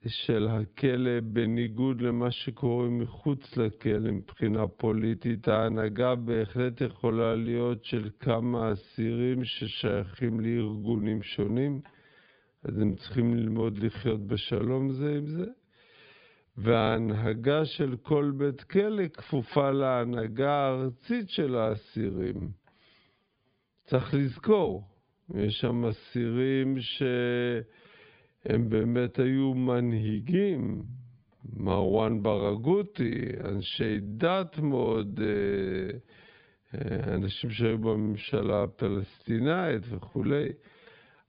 של הכלא בניגוד למה שקורה מחוץ לכלא מבחינה פוליטית ההנהגה בהחלט יכולה להיות של כמה אסירים ששייכים לארגונים שונים אז הם צריכים ללמוד לחיות בשלום זה עם זה וההנהגה של כל בית כלא כפופה להנהגה הארצית של האסירים. צריך לזכור, יש שם אסירים שהם באמת היו מנהיגים מרואן ברגותי, אנשי דת מאוד אנשים שהיו בממשלה הפלסטינאית וכולי,